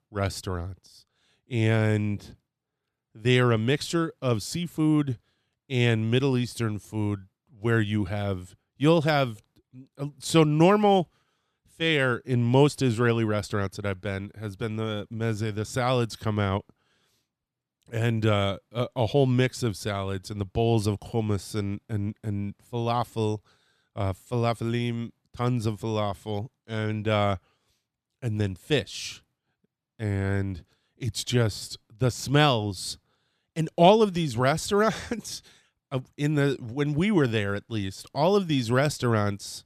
restaurants and they're a mixture of seafood and middle eastern food where you have you'll have so normal fare in most israeli restaurants that i've been has been the meze the salads come out and uh, a, a whole mix of salads and the bowls of hummus and, and, and falafel, uh, falafelim, tons of falafel, and, uh, and then fish. And it's just the smells. And all of these restaurants, in the when we were there at least, all of these restaurants,